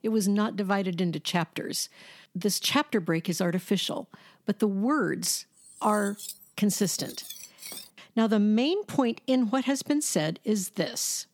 it was not divided into chapters. This chapter break is artificial, but the words are consistent. Now, the main point in what has been said is this